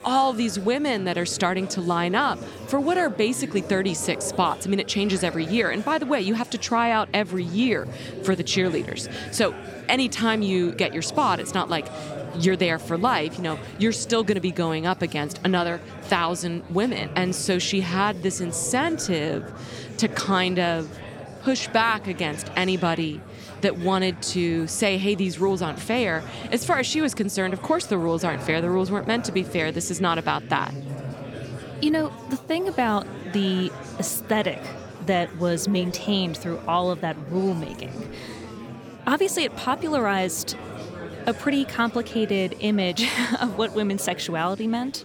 all these women that are starting to line up for what are basically 36 spots. I mean, it changes every year. And by the way, you have to try out every year for the cheerleaders. So anytime you get your spot, it's not like, you're there for life, you know, you're still going to be going up against another thousand women. And so she had this incentive to kind of push back against anybody that wanted to say, hey, these rules aren't fair. As far as she was concerned, of course the rules aren't fair. The rules weren't meant to be fair. This is not about that. You know, the thing about the aesthetic that was maintained through all of that rulemaking, obviously it popularized. A pretty complicated image of what women's sexuality meant,